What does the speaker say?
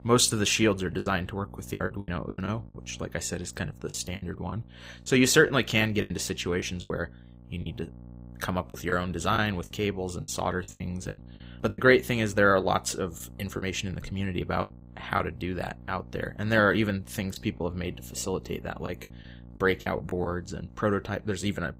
Most of the shields are designed to work with the Arduino Uno, which like I said is kind of the standard one. So you certainly can get into situations where you need to come up with your own design with cables and solder things. And, but the great thing is there are lots of information in the community about how to do that out there. And there are even things people have made to facilitate that, like breakout boards and prototype. There's even a